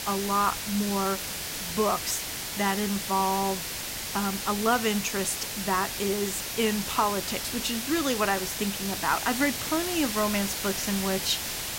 a lot more books that involve. Um, a love interest that is in politics which is really what i was thinking about i've read plenty of romance books in which